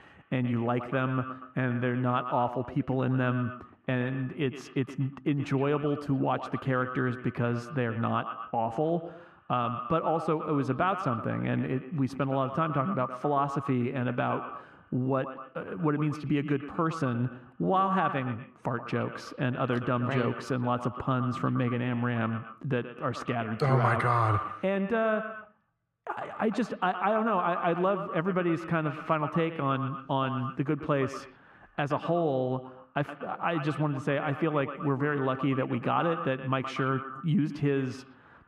and you like them and they're not awful people in them. And it's, it's enjoyable to watch the characters because they're not awful. Um, but also, it was about something. And it, we spent a lot of time talking about philosophy and about what uh, what it means to be a good person while having fart jokes and other dumb right. jokes and lots of puns from Megan Amram that are scattered throughout. Oh, my God. And uh, I, I just, I, I don't know. I, I love everybody's kind of final take on on The Good Place as a whole. I, I just wanted to say i feel like we're very lucky that we got it that mike sure used his